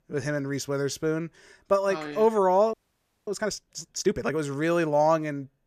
with him and Reese Witherspoon. But like um, yeah. overall, it was kind of. St- stupid like it was really long and